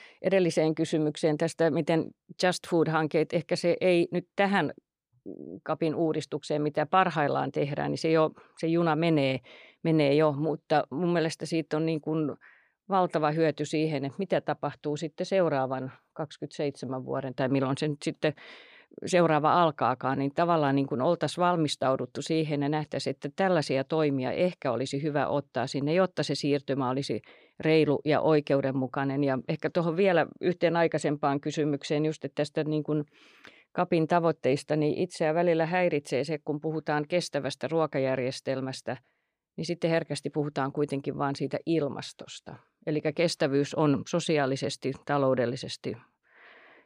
edelliseen kysymykseen tästä, miten Just food hankkeet ehkä se ei nyt tähän kapin uudistukseen, mitä parhaillaan tehdään, niin se, jo, se juna menee, menee jo, mutta mun mielestä siitä on niin kuin valtava hyöty siihen, että mitä tapahtuu sitten seuraavan 27 vuoden tai milloin se nyt sitten seuraava alkaakaan, niin tavallaan niin kuin oltaisiin valmistauduttu siihen ja nähtäisiin, että tällaisia toimia ehkä olisi hyvä ottaa sinne, jotta se siirtymä olisi reilu ja oikeudenmukainen. Ja ehkä tuohon vielä yhteen aikaisempaan kysymykseen just että tästä niin kuin kapin tavoitteista, niin itseä välillä häiritsee se, kun puhutaan kestävästä ruokajärjestelmästä, niin sitten herkästi puhutaan kuitenkin vaan siitä ilmastosta. Eli kestävyys on sosiaalisesti, taloudellisesti,